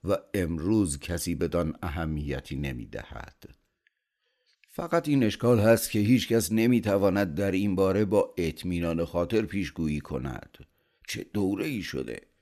و امروز کسی بدان اهمیتی نمی دهد. فقط این اشکال هست که هیچ کس نمی تواند در این باره با اطمینان خاطر پیشگویی کند چه دوره ای شده